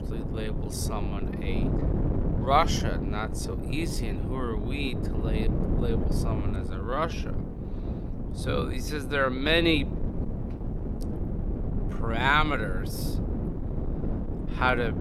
label someone a Russia? Not so easy. And who are we to label someone as a Russia? so he says there are many parameters how to